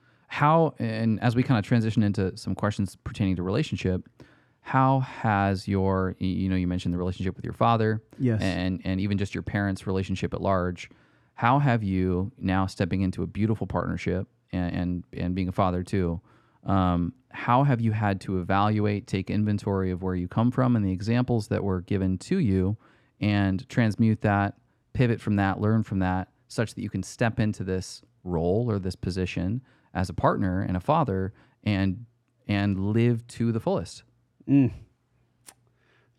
how and as we kind of transition into some questions pertaining to relationship how has your you know you mentioned the relationship with your father yes. and, and even just your parents relationship at large how have you now stepping into a beautiful partnership and and, and being a father too? Um, how have you had to evaluate, take inventory of where you come from and the examples that were given to you, and transmute that, pivot from that, learn from that, such that you can step into this role or this position as a partner and a father and and live to the fullest. Mm.